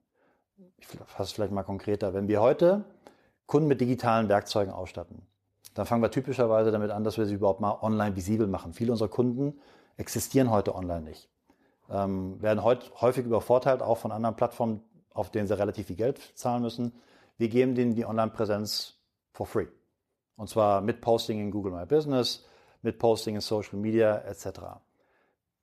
Ich fasse es vielleicht mal konkreter. Wenn wir heute Kunden mit digitalen Werkzeugen ausstatten, dann fangen wir typischerweise damit an, dass wir sie überhaupt mal online visibel machen. Viele unserer Kunden existieren heute online nicht, ähm, werden heute häufig übervorteilt, auch von anderen Plattformen, auf denen sie relativ viel Geld zahlen müssen. Wir geben denen die Online-Präsenz for free und zwar mit Posting in Google My Business, mit Posting in Social Media etc.,